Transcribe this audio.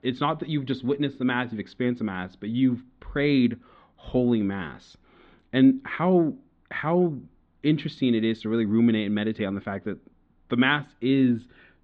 it's not that you've just witnessed the mass, you've experienced the mass, but you've prayed holy mass. And how how interesting it is to really ruminate and meditate on the fact that the mass is